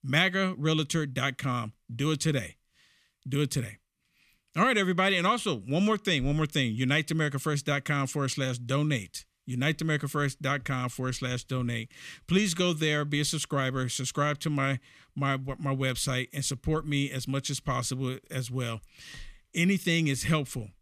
magarealtor.com do it today do it today. All right, everybody. And also, one more thing. One more thing. UniteAmericaFirst.com forward slash donate. UniteAmericaFirst.com forward slash donate. Please go there. Be a subscriber. Subscribe to my, my my website and support me as much as possible as well. Anything is helpful.